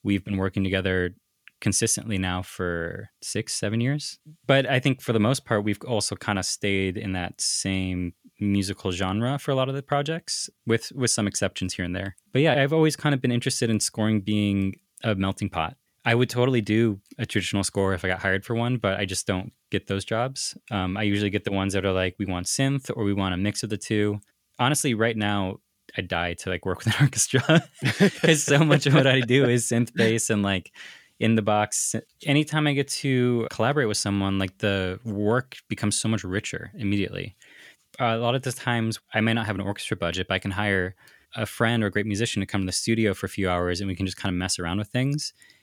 we've been working together consistently now for six seven years but i think for the most part we've also kind of stayed in that same musical genre for a lot of the projects with with some exceptions here and there but yeah i've always kind of been interested in scoring being a melting pot i would totally do a traditional score if i got hired for one but i just don't get those jobs um, i usually get the ones that are like we want synth or we want a mix of the two honestly right now i die to like work with an orchestra because so much of what i do is synth based and like in the box anytime i get to collaborate with someone like the work becomes so much richer immediately uh, a lot of the times i may not have an orchestra budget but i can hire a friend or a great musician to come to the studio for a few hours and we can just kind of mess around with things